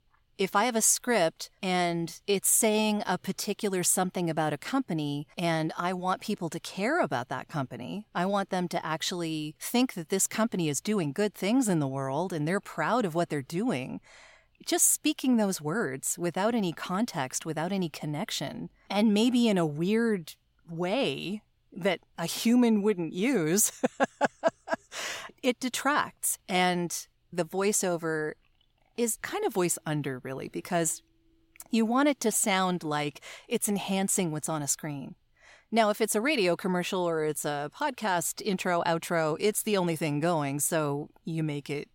if I have a script and it's saying a particular something about a company, and I want people to care about that company, I want them to actually think that this company is doing good things in the world and they're proud of what they're doing. Just speaking those words without any context, without any connection, and maybe in a weird way that a human wouldn't use, it detracts. And the voiceover. Is kind of voice under, really, because you want it to sound like it's enhancing what's on a screen. Now, if it's a radio commercial or it's a podcast intro, outro, it's the only thing going. So you make it